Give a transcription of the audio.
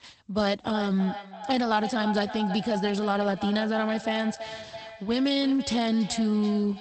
but um, and a lot of times I think because there's a lot of Latinas that are my fans, women tend to.